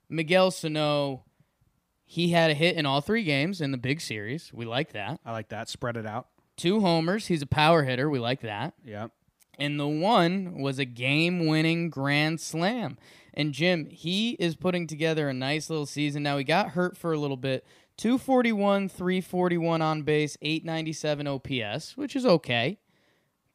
Miguel Sano, he had a hit in all three games in the big series. We like that. I like that. Spread it out. Two homers. He's a power hitter. We like that. Yep and the one was a game winning grand slam and jim he is putting together a nice little season now he got hurt for a little bit 241 341 on base 897 ops which is okay